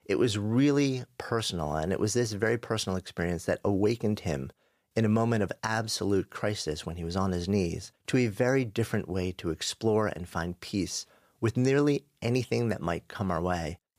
It was really personal, and it was this very personal experience that awakened him in a moment of absolute crisis when he was on his knees to a very different way to explore and find peace with nearly anything that might come our way